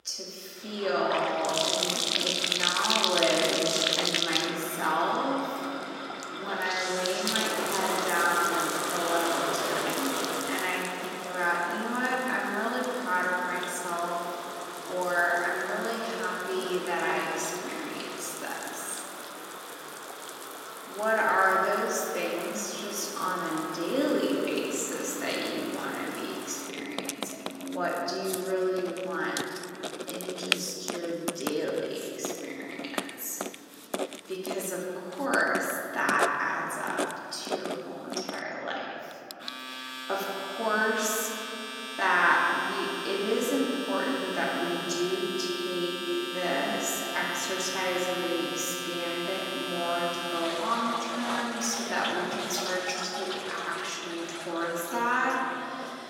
to feel and acknowledge in myself when I lay my head down on a pillow tonight and I think about, you know what, I'm really proud of myself or I'm really happy that I experienced this? What are those things just on a daily basis that you want to be experiencing? What do you really want in just your daily experience? because of course that adds up to your whole entire life. Of course, that we it is important that we do take this exercise and we expand it more into the long term so that we can start to take action towards that.